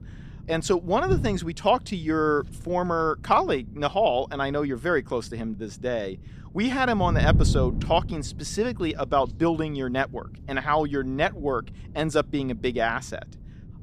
and so one of the things we talked to your former colleague nahal and i know you're very close to him this day we had him on the episode talking specifically about building your network and how your network ends up being a big asset